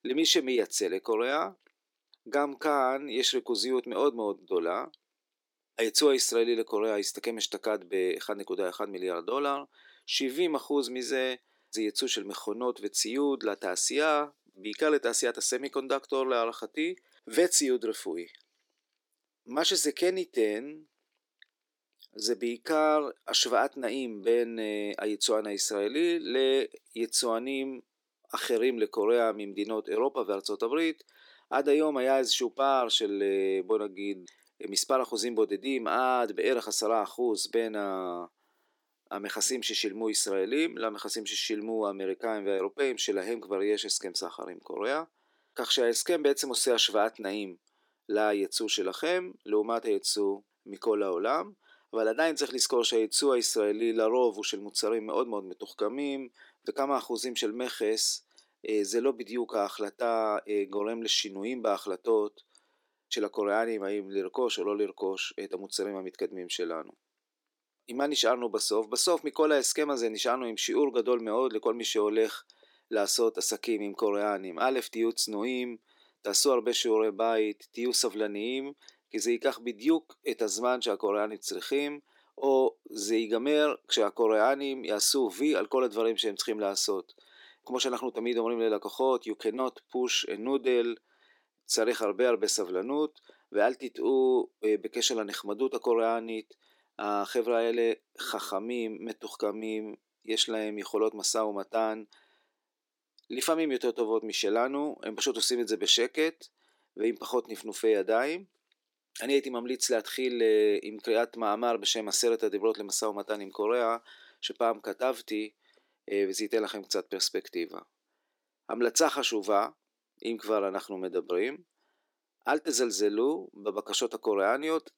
למי שמייצא לקוריאה, גם כאן יש ריכוזיות מאוד מאוד גדולה, הייצוא הישראלי לקוריאה הסתכם אשתקד ב-1.1 מיליארד דולר, 70% מזה זה ייצוא של מכונות וציוד לתעשייה, בעיקר לתעשיית הסמי קונדקטור להערכתי, וציוד רפואי. מה שזה כן ייתן, זה בעיקר השוואת תנאים בין היצואן הישראלי ליצואנים אחרים לקוריאה ממדינות אירופה וארצות הברית. עד היום היה איזשהו פער של, בוא נגיד, מספר אחוזים בודדים עד בערך 10% בין ה... המכסים ששילמו ישראלים למכסים ששילמו האמריקאים והאירופאים שלהם כבר יש הסכם סחר עם קוריאה כך שההסכם בעצם עושה השוואת תנאים לייצוא שלכם לעומת הייצוא מכל העולם אבל עדיין צריך לזכור שהייצוא הישראלי לרוב הוא של מוצרים מאוד מאוד מתוחכמים וכמה אחוזים של מכס זה לא בדיוק ההחלטה גורם לשינויים בהחלטות של הקוריאנים האם לרכוש או לא לרכוש את המוצרים המתקדמים שלנו עם מה נשארנו בסוף? בסוף מכל ההסכם הזה נשארנו עם שיעור גדול מאוד לכל מי שהולך לעשות עסקים עם קוריאנים. א', תהיו צנועים, תעשו הרבה שיעורי בית, תהיו סבלניים, כי זה ייקח בדיוק את הזמן שהקוריאנים צריכים, או זה ייגמר כשהקוריאנים יעשו וי על כל הדברים שהם צריכים לעשות. כמו שאנחנו תמיד אומרים ללקוחות, יוקנות, פוש, נודל, צריך הרבה הרבה סבלנות, ואל תטעו בקשר לנחמדות הקוריאנית. החברה האלה חכמים, מתוחכמים, יש להם יכולות משא ומתן לפעמים יותר טובות משלנו, הם פשוט עושים את זה בשקט ועם פחות נפנופי ידיים. אני הייתי ממליץ להתחיל עם קריאת מאמר בשם עשרת הדיברות למשא ומתן עם קוריאה, שפעם כתבתי, וזה ייתן לכם קצת פרספקטיבה. המלצה חשובה, אם כבר אנחנו מדברים. אל תזלזלו בבקשות הקוריאניות